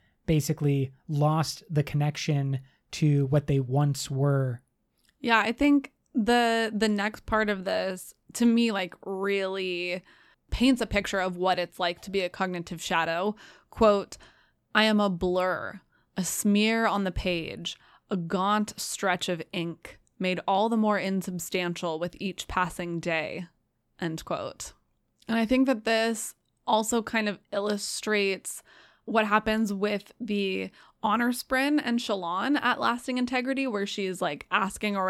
basically lost the connection to what they once were yeah i think the the next part of this to me like really paints a picture of what it's like to be a cognitive shadow quote i am a blur a smear on the page a gaunt stretch of ink made all the more insubstantial with each passing day end quote and i think that this also kind of illustrates what happens with the Honor Spren and Shalon at Lasting Integrity, where she's like asking